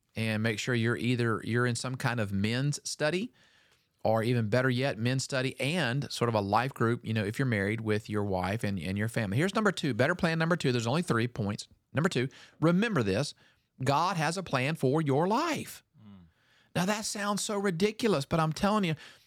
and make sure you're either you're in some kind of men's study or even better yet, men study and sort of a life group, you know, if you're married with your wife and, and your family. Here's number two better plan number two. There's only three points. Number two, remember this God has a plan for your life. Mm. Now that sounds so ridiculous, but I'm telling you,